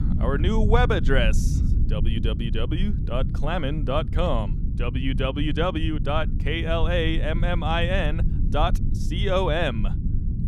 our new web address www.clammon.com www.klamin.com